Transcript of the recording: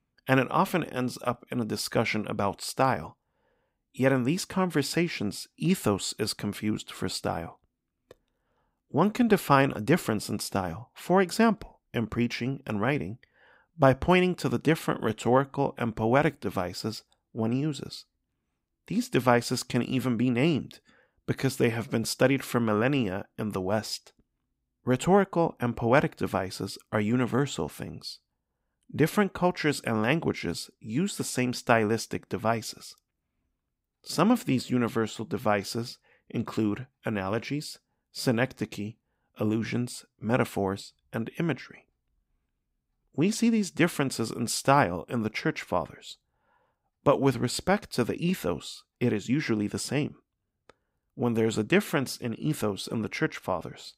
and it often ends up in a discussion about style. Yet in these conversations, ethos is confused for style. One can define a difference in style, for example, in preaching and writing, by pointing to the different rhetorical and poetic devices one uses. These devices can even be named, because they have been studied for millennia in the West. Rhetorical and poetic devices are universal things. Different cultures and languages use the same stylistic devices. Some of these universal devices include analogies, synecdoche, allusions, metaphors, and imagery. We see these differences in style in the Church Fathers, but with respect to the ethos, it is usually the same. When there is a difference in ethos in the Church Fathers,